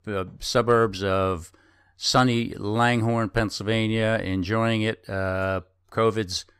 suburbs of sunny Langhorne, Pennsylvania. Enjoying it. Uh, COVID's